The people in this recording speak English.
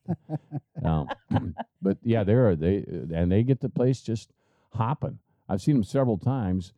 um, but yeah, there are they and they get the place just hopping. I've seen them several times,